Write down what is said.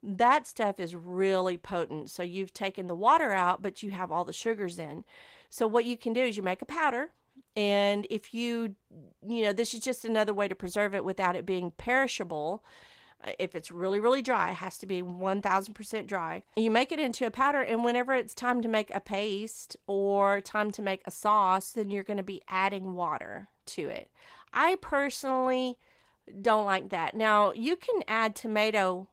that stuff is really potent. So, you've taken the water out, but you have all the sugars in. So, what you can do is you make a powder. And if you, you know, this is just another way to preserve it without it being perishable. If it's really, really dry, it has to be 1000% dry. You make it into a powder, and whenever it's time to make a paste or time to make a sauce, then you're going to be adding water to it. I personally don't like that. Now, you can add tomato